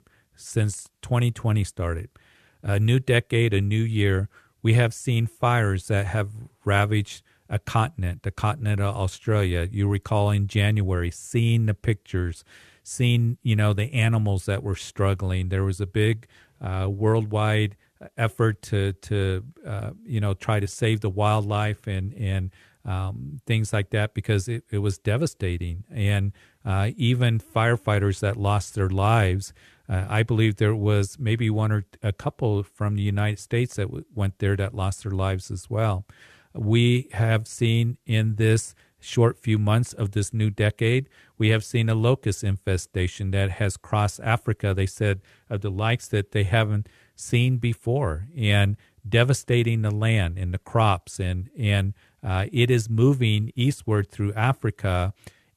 since 2020 started a new decade a new year we have seen fires that have ravaged a continent the continent of australia you recall in january seeing the pictures seeing you know the animals that were struggling there was a big uh, worldwide Effort to to uh, you know try to save the wildlife and and um, things like that because it it was devastating and uh, even firefighters that lost their lives. Uh, I believe there was maybe one or a couple from the United States that w- went there that lost their lives as well. We have seen in this short few months of this new decade, we have seen a locust infestation that has crossed Africa. They said of the likes that they haven't. Seen before and devastating the land and the crops, and and uh, it is moving eastward through Africa,